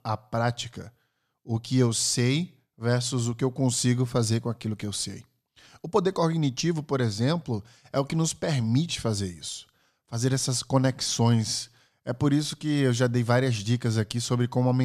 a prática, o que eu sei versus o que eu consigo fazer com aquilo que eu sei. O poder cognitivo, por exemplo, é o que nos permite fazer isso. Fazer essas conexões. É por isso que eu já dei várias dicas aqui sobre como